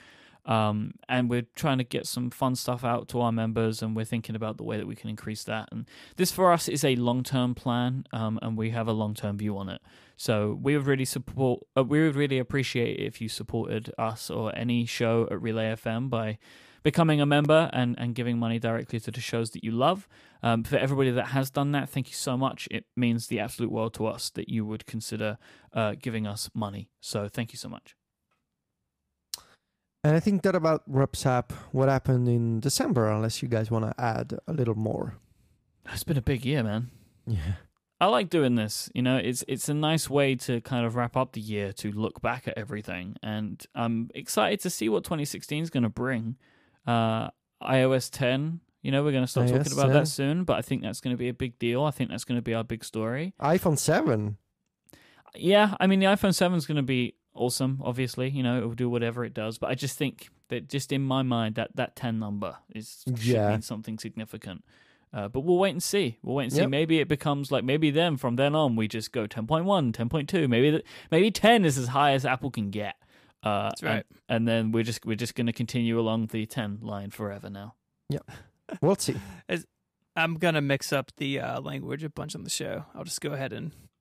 um, and we're trying to get some fun stuff out to our members, and we're thinking about the way that we can increase that. And this for us is a long term plan, um, and we have a long term view on it. So we would really support, uh, we would really appreciate it if you supported us or any show at Relay FM by becoming a member and, and giving money directly to the shows that you love. Um, for everybody that has done that, thank you so much. It means the absolute world to us that you would consider uh, giving us money. So thank you so much. And I think that about wraps up what happened in December, unless you guys want to add a little more. It's been a big year, man. Yeah, I like doing this. You know, it's it's a nice way to kind of wrap up the year to look back at everything, and I'm excited to see what 2016 is going to bring. Uh, iOS 10, you know, we're going to start yes, talking about yeah. that soon, but I think that's going to be a big deal. I think that's going to be our big story. iPhone 7. Yeah, I mean, the iPhone 7 is going to be. Awesome, obviously, you know, it will do whatever it does, but I just think that just in my mind that that 10 number is yeah should mean something significant. Uh, but we'll wait and see. We'll wait and see yep. maybe it becomes like maybe then from then on we just go 10.1, 10.2. Maybe maybe 10 is as high as Apple can get. Uh That's right. and, and then we're just we're just going to continue along the 10 line forever now. Yeah. We'll see. as, I'm going to mix up the uh, language a bunch on the show. I'll just go ahead and